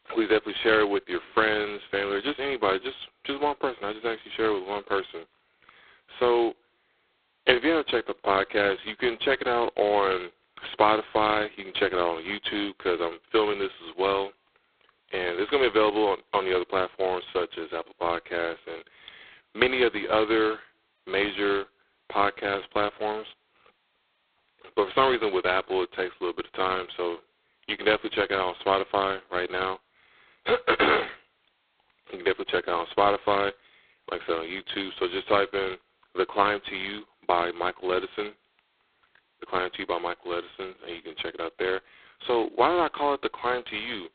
please definitely share it with your friends, family or just anybody, just just one person. I just actually share it with one person. So and if you haven't checked out the podcast, you can check it out on Spotify. You can check it out on YouTube because I'm filming this as well. And it's going to be available on, on the other platforms such as Apple Podcasts and many of the other major podcast platforms. But for some reason, with Apple, it takes a little bit of time. So you can definitely check it out on Spotify right now. you can definitely check it out on Spotify, like I said, on YouTube. So just type in The Climb to You by Michael Edison. The Climb to You by Michael Edison, and you can check it out there. So why did I call it The Climb to You?